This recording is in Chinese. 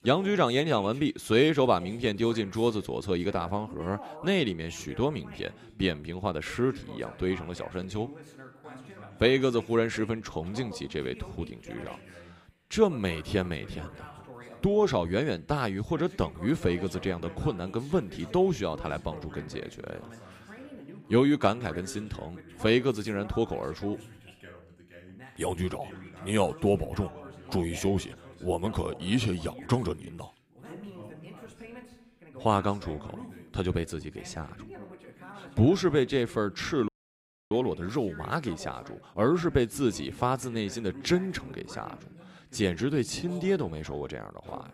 杨局长演讲完毕，随手把名片丢进桌子左侧一个大方盒，那里面许多名片，扁平化的尸体一样堆成了小山丘。肥个子忽然十分崇敬起这位秃顶局长，这每天每天的多少远远大于或者等于肥个子这样的困难跟问题，都需要他来帮助跟解决呀。由于感慨跟心疼，肥个子竟然脱口而出：“杨局长，您要多保重。”注意休息，我们可一切仰仗着您呢。话刚出口，他就被自己给吓住了，不是被这份赤裸裸的肉麻给吓住，而是被自己发自内心的真诚给吓住。简直对亲爹都没说过这样的话